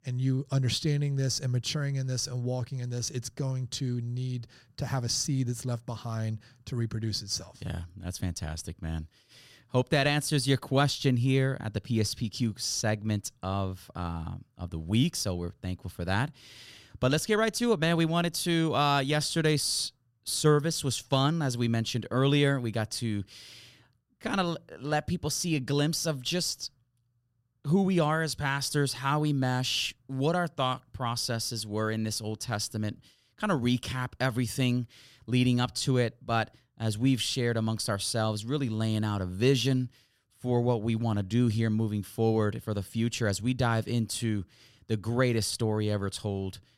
and you understanding this and maturing in this and walking in this it's going to need to have a seed that's left behind to reproduce itself yeah that's fantastic man Hope that answers your question here at the PSPQ segment of uh, of the week. So we're thankful for that. But let's get right to it, man. We wanted to. Uh, yesterday's service was fun, as we mentioned earlier. We got to kind of let people see a glimpse of just who we are as pastors, how we mesh, what our thought processes were in this Old Testament. Kind of recap everything leading up to it, but. As we've shared amongst ourselves, really laying out a vision for what we want to do here moving forward for the future as we dive into the greatest story ever told